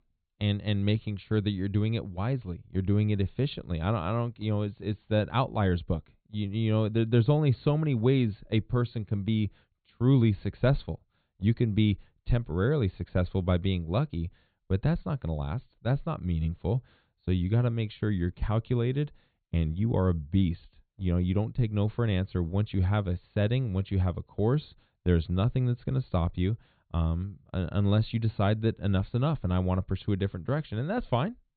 and and making sure that you're doing it wisely you're doing it efficiently i don't, I don't you know it's, it's that outliers book you, you know there, there's only so many ways a person can be truly successful you can be temporarily successful by being lucky but that's not going to last that's not meaningful so you got to make sure you're calculated and you are a beast you know you don't take no for an answer once you have a setting once you have a course there's nothing that's going to stop you um, unless you decide that enough's enough, and I want to pursue a different direction, and that's fine.